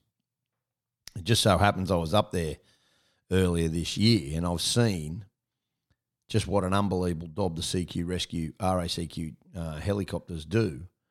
It just so happens I was up there earlier this year and I've seen just what an unbelievable job the CQ rescue, RACQ uh, helicopters do